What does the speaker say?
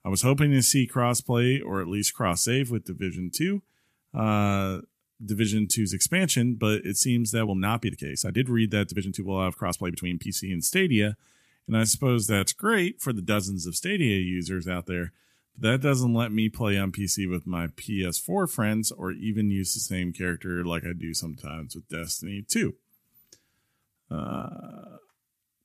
I was hoping to see crossplay or at least cross save with Division Two, uh, Division Two's expansion, but it seems that will not be the case. I did read that Division Two will have crossplay between PC and Stadia, and I suppose that's great for the dozens of Stadia users out there. But that doesn't let me play on PC with my PS4 friends or even use the same character like I do sometimes with Destiny Two. Uh,